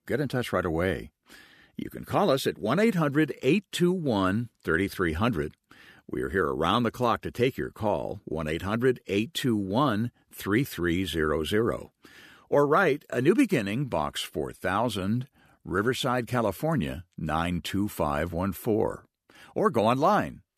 get in touch right away. You can call us at 1-800-821-3300. We are here around the clock to take your call, 1-800-821-3300. Or write A New Beginning, Box 4000, Riverside, California, 92514. Or go online